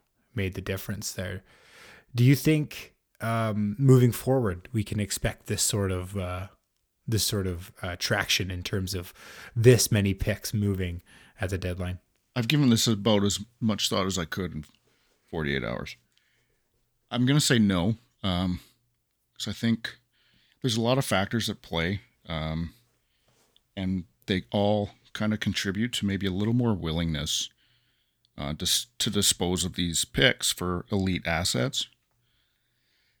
made the difference there. Do you think, um, moving forward, we can expect this sort of, uh, this sort of uh, traction in terms of this many picks moving at the deadline? I've given this about as much thought as I could in 48 hours. I'm going to say no. Because um, I think there's a lot of factors at play. Um, and they all kind of contribute to maybe a little more willingness uh, to, to dispose of these picks for elite assets.